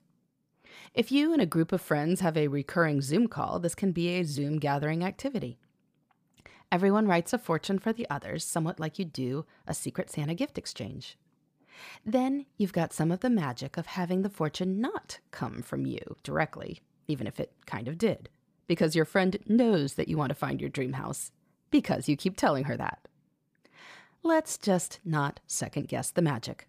If you and a group of friends have a recurring Zoom call, this can be a Zoom gathering activity. Everyone writes a fortune for the others, somewhat like you do a secret Santa gift exchange. Then you've got some of the magic of having the fortune not come from you directly, even if it kind of did. Because your friend knows that you want to find your dream house because you keep telling her that. Let's just not second guess the magic.